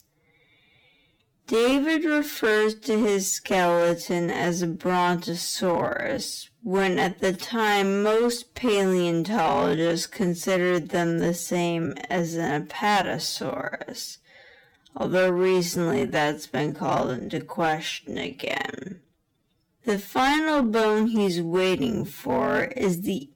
David refers to his skeleton as a brontosaurus, when at the time most paleontologists considered them the same as an Apatosaurus, although recently that's been called into question again. The final bone he's waiting for is the